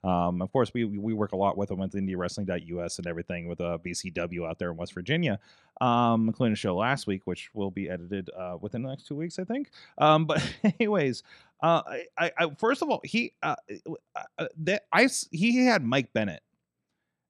Um, of course, we we work a lot with him with indie wrestling.us and everything with a BCW out there in West Virginia, um, including a show last week, which will be edited uh, within the next two weeks, I think. Um, but anyways, uh, I, I, I, first of all, he uh, that I he had Mike Bennett.